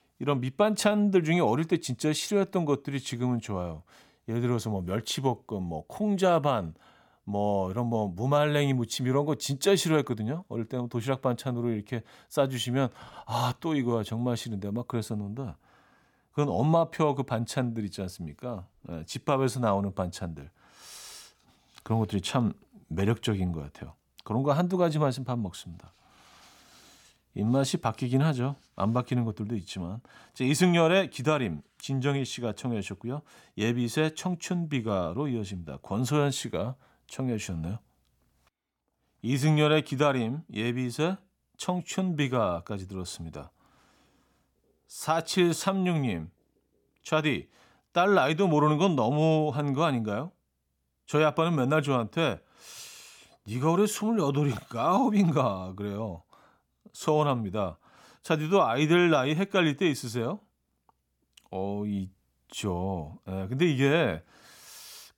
이런 밑반찬들 중에 어릴 때 진짜 싫어했던 것들이 지금은 좋아요. 예를 들어서 뭐 멸치볶음, 뭐 콩자반, 뭐 이런 뭐 무말랭이 무침 이런 거 진짜 싫어했거든요. 어릴 때 도시락 반찬으로 이렇게 싸주시면 아또 이거야 정말 싫은데 막 그랬었는데 그건 엄마표 그 반찬들 있지 않습니까? 집밥에서 나오는 반찬들 그런 것들이 참 매력적인 것 같아요. 그런 거한두 가지만 은밥 먹습니다. 입맛이 바뀌긴 하죠. 안 바뀌는 것들도 있지만. 이승열의 기다림. 진정희 씨가 청해주셨고요. 예비새 청춘비가로 이어집니다. 권소연 씨가 청해주셨네요. 이승열의 기다림. 예비새 청춘비가까지 들었습니다. 4736님. 차디, 딸 나이도 모르는 건 너무한 거 아닌가요? 저희 아빠는 맨날 저한테, 네가 올해 28인가? 9인가? 그래요. 서운합니다 자디도 아이들 나이 헷갈릴 때 있으세요 어 있죠 네, 근데 이게